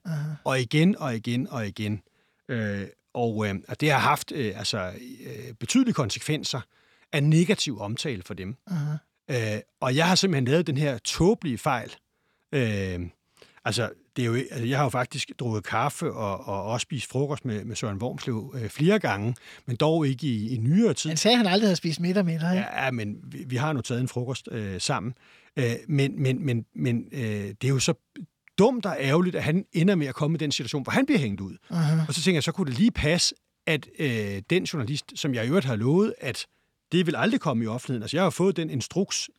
Og igen og igen og igen. Øh, og øh, det har haft øh, altså, øh, betydelige konsekvenser af negativ omtale for dem. Øh, og jeg har simpelthen lavet den her tåbelige fejl. Øh, altså, det er jo, jeg har jo faktisk drukket kaffe og, og også spist frokost med, med Søren Wormslev flere gange, men dog ikke i, i nyere tid. Han sagde, at han aldrig havde spist middag med dig. Ja, men vi, vi har nu taget en frokost øh, sammen. Øh, men men, men øh, det er jo så dumt og ærgerligt, at han ender med at komme i den situation, hvor han bliver hængt ud. Uh-huh. Og så tænker jeg, så kunne det lige passe, at øh, den journalist, som jeg i øvrigt har lovet, at det vil aldrig komme i offentligheden. Altså jeg har jo fået den instruks